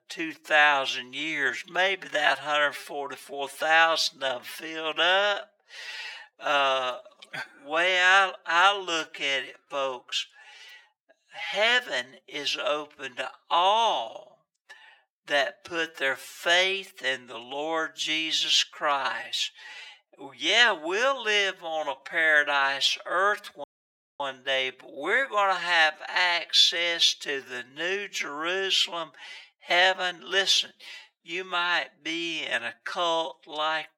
2,000 years, maybe that 144,000 have filled up. Uh, way I, I look at it, folks. Heaven is open to all that put their faith in the Lord Jesus Christ. Yeah, we'll live on a paradise earth one day, but we're going to have access to the New Jerusalem heaven. Listen, you might be in a cult like